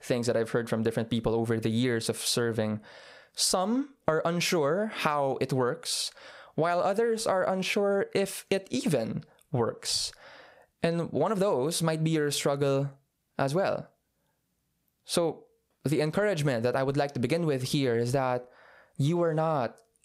things that I've heard from different people over the years of serving. Some are unsure how it works, while others are unsure if it even works. And one of those might be your struggle as well. So, the encouragement that I would like to begin with here is that you are not.